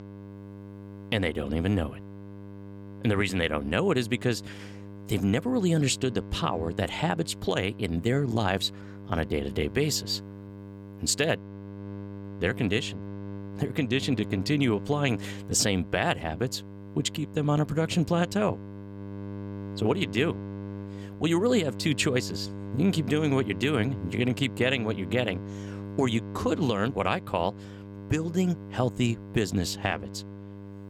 And they don't even know it. And the reason they don't know it is because they've never really understood the power that habits play in their lives on a day to day basis. Instead, they're conditioned. They're conditioned to continue applying the same bad habits which keep them on a production plateau. So, what do you do? Well, you really have two choices. You can keep doing what you're doing, and you're going to keep getting what you're getting, or you could learn what I call building healthy business habits.